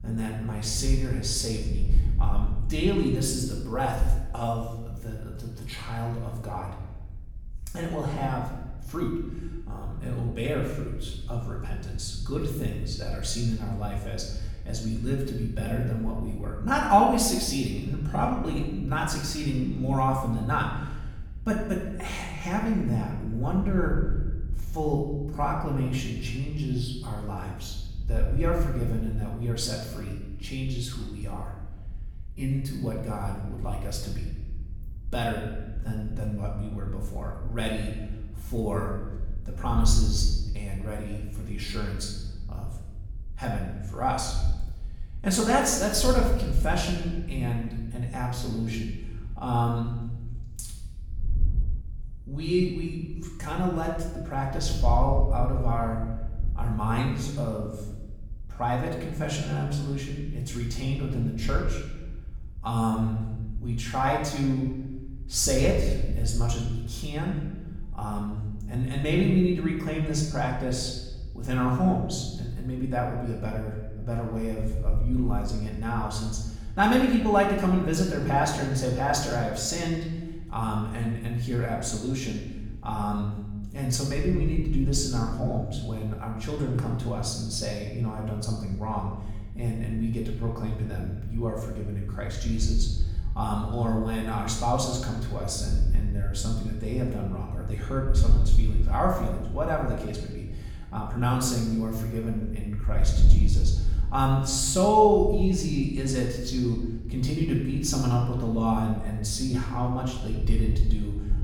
and that my Savior has saved me. Um, daily, this is the breath of the, the the child of God, and it will have fruit. Um, it will bear fruits of repentance, good things that are seen in our life as as we live to be better than what we were. Not always succeeding, and probably not succeeding more often than not. But, but having that wonderful proclamation changes our lives, that we are forgiven and that we are set free changes who we are into what God would like us to be. Better than than what we were before, ready for the promises and ready for the assurance of heaven for us. And so that's that's sort of confession and an absolution. Um, we, we kind of let the practice fall out of our, our minds of private confession and absolution. It's retained within the church. Um, we try to say it as much as we can. Um, and, and maybe we need to reclaim this practice within our homes. And, and maybe that would be a better a better way of, of utilizing it now, since not many people like to come and visit their pastor and say, Pastor, I have sinned. Um, and, and hear absolution. Um, and so maybe we need to do this in our homes when our children come to us and say, you know, I've done something wrong. And, and we get to proclaim to them, You are forgiven in Christ Jesus. Um, or when our spouses come to us and, and there's something that they have done wrong or they hurt someone's feelings, our feelings, whatever the case may be, uh, pronouncing, You are forgiven in Christ Jesus. Um, so easy is it to continue to beat someone up with the law and, and see how much they didn't do,